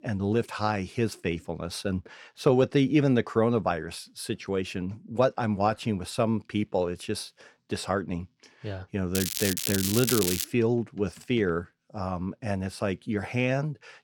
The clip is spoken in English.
and lift high his faithfulness and so with the even the coronavirus situation what i'm watching with some people it's just disheartening yeah you know they're they're they're literally filled with fear um and it's like your hand